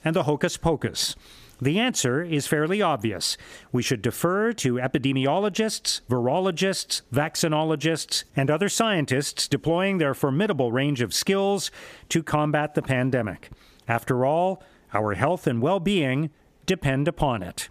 and the hocus pocus? The answer is fairly obvious. We should defer to epidemiologists, virologists, vaccinologists, and other scientists deploying their formidable range of skills to combat the pandemic. After all, our health and well being depend upon it.